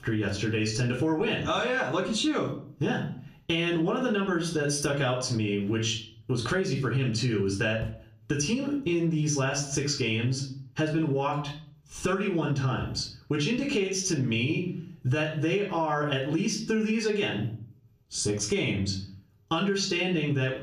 yesterday's 10 to 4 win oh yeah look at you yeah and one of the numbers that stuck out to me which was crazy for him too was that the team in these last six games has been walked 31 times which indicates to me that they are at least through these again six games understanding that